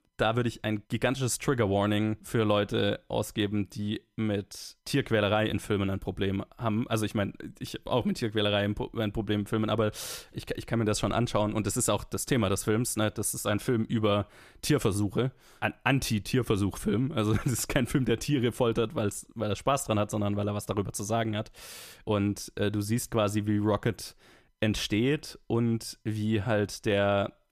da würde ich ein gigantisches Trigger-Warning für Leute ausgeben, die mit Tierquälerei in Filmen ein Problem haben. Also, ich meine, ich habe auch mit Tierquälerei ein Problem in Filmen, aber ich, ich kann mir das schon anschauen. Und das ist auch das Thema des Films. Ne? Das ist ein Film über Tierversuche. Ein Anti-Tierversuch-Film. Also, es ist kein Film, der Tiere foltert, weil er Spaß dran hat, sondern weil er was darüber zu sagen hat. Und äh, du siehst quasi, wie Rocket entsteht und wie halt der.